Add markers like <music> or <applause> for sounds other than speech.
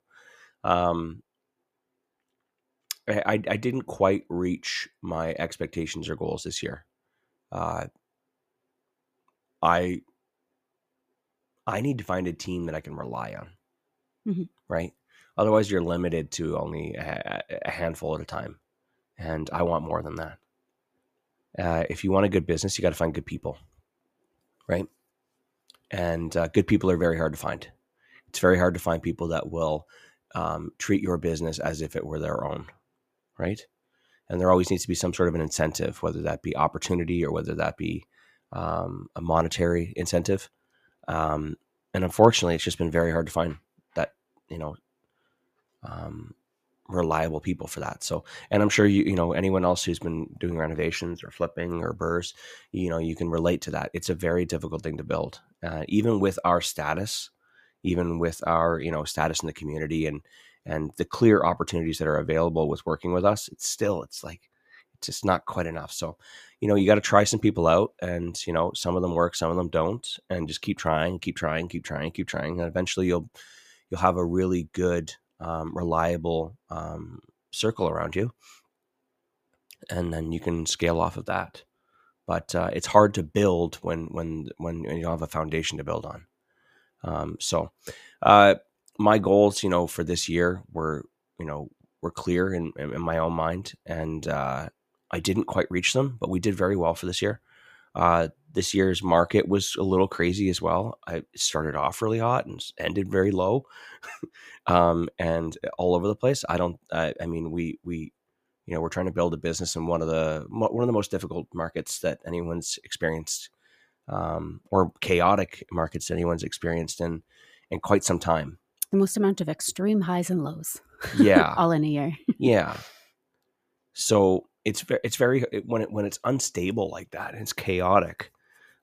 i i didn't quite reach my expectations or goals this year uh i i need to find a team that i can rely on mm-hmm. right otherwise you're limited to only a, a handful at a time and i want more than that uh if you want a good business you got to find good people right and uh, good people are very hard to find. It's very hard to find people that will um, treat your business as if it were their own, right? And there always needs to be some sort of an incentive, whether that be opportunity or whether that be um, a monetary incentive. Um, and unfortunately, it's just been very hard to find that, you know, um, reliable people for that. So, and I'm sure you, you know, anyone else who's been doing renovations or flipping or burrs, you know, you can relate to that. It's a very difficult thing to build. Uh, even with our status, even with our you know status in the community and and the clear opportunities that are available with working with us, it's still it's like it's just not quite enough. so you know you got to try some people out and you know some of them work, some of them don't and just keep trying, keep trying, keep trying, keep trying and eventually you'll you'll have a really good um, reliable um, circle around you and then you can scale off of that. But uh, it's hard to build when when when you don't have a foundation to build on. Um, so uh, my goals, you know, for this year were you know were clear in, in my own mind, and uh, I didn't quite reach them. But we did very well for this year. Uh, this year's market was a little crazy as well. I started off really hot and ended very low, <laughs> um, and all over the place. I don't. Uh, I mean, we we. You know we're trying to build a business in one of the one of the most difficult markets that anyone's experienced um, or chaotic markets that anyone's experienced in in quite some time the most amount of extreme highs and lows yeah <laughs> all in a year <laughs> yeah so it's ver- it's very it, when it, when it's unstable like that and it's chaotic